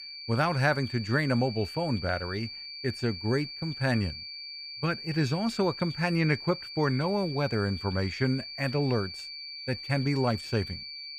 without having to drain a mobile phone battery, it's a great companion. But it is also a companion equipped for NOAA weather information and alerts that can be life-saving.